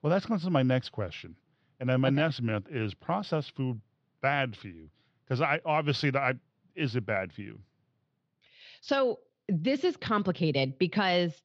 Well, that's my next question. And then, my okay. next myth is processed food bad for you. Because I obviously, that is a bad for you? So, this is complicated because